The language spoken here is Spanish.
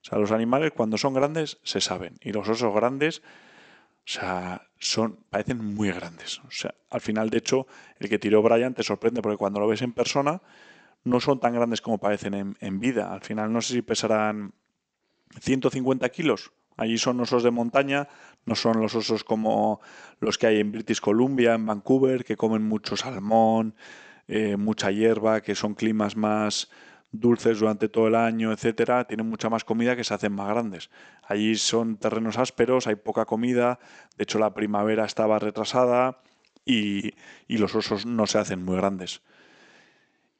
O sea, los animales cuando son grandes se saben. Y los osos grandes, o sea, son, parecen muy grandes. O sea, al final, de hecho, el que tiró Brian te sorprende, porque cuando lo ves en persona, no son tan grandes como parecen en, en vida. Al final, no sé si pesarán 150 kilos. Allí son osos de montaña, no son los osos como los que hay en British Columbia, en Vancouver, que comen mucho salmón, eh, mucha hierba, que son climas más... Dulces durante todo el año, etcétera, tienen mucha más comida que se hacen más grandes. Allí son terrenos ásperos, hay poca comida, de hecho, la primavera estaba retrasada y, y los osos no se hacen muy grandes.